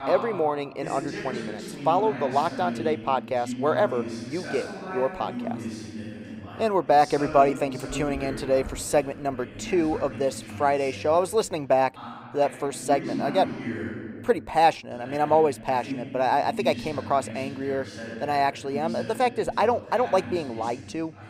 every morning in under 20 minutes. Follow the Locked On Today podcast wherever you get your podcasts. And we're back, everybody. Thank you for tuning in today for segment number two of this Friday show. I was listening back to that first segment. I got pretty passionate. I mean, I'm always passionate, but I, I think I came across angrier than I actually am. The fact is, I don't. I don't like being lied to,